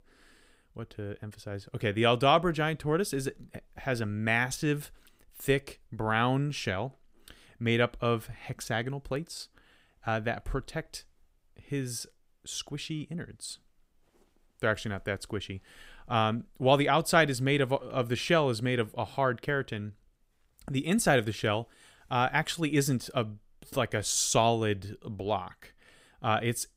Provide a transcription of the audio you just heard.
What to emphasize? okay, the Aldabra giant tortoise is has a massive, thick brown shell made up of hexagonal plates uh, that protect his squishy innards. They're actually not that squishy. Um, while the outside is made of, of the shell is made of a hard keratin, the inside of the shell uh, actually isn't a like a solid block. Uh, it's